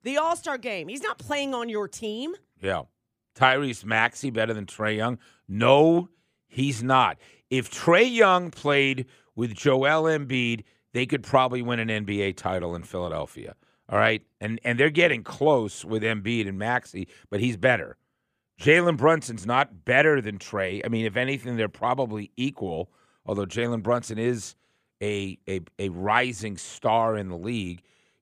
the all-star game. He's not playing on your team. Yeah. Tyrese Maxey better than Trey Young. No, he's not. If Trey Young played with Joel Embiid, they could probably win an NBA title in Philadelphia. All right. And, and they're getting close with Embiid and Maxi, but he's better. Jalen Brunson's not better than Trey. I mean, if anything, they're probably equal, although Jalen Brunson is a, a, a rising star in the league.